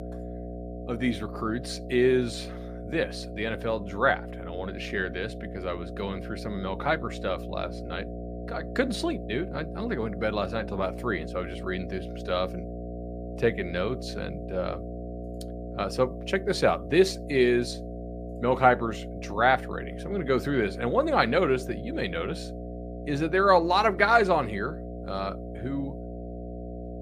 of these recruits is this, the NFL draft. And I wanted to share this because I was going through some of Mel Kiper stuff last night. I couldn't sleep, dude. I, I don't think I went to bed last night until about three. And so I was just reading through some stuff and taking notes and, uh, uh, so, check this out. This is Milk Hyper's draft rating. So, I'm going to go through this. And one thing I noticed that you may notice is that there are a lot of guys on here uh, who